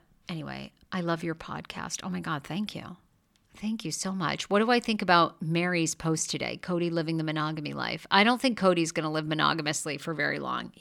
anyway i love your podcast oh my god thank you thank you so much what do i think about mary's post today cody living the monogamy life i don't think cody's going to live monogamously for very long